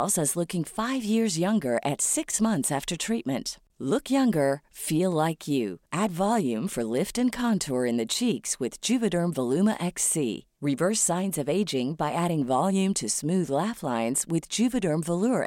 as looking 5 years younger at 6 months after treatment. Look younger, feel like you. Add volume for lift and contour in the cheeks with Juvederm Voluma XC. Reverse signs of aging by adding volume to smooth laugh lines with Juvederm Volure